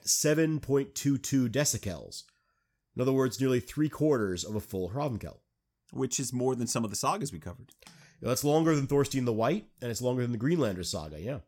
7.22 desikels in other words nearly three quarters of a full Hravenkel. which is more than some of the sagas we covered that's longer than Thorstein the White, and it's longer than the Greenlander saga, yeah.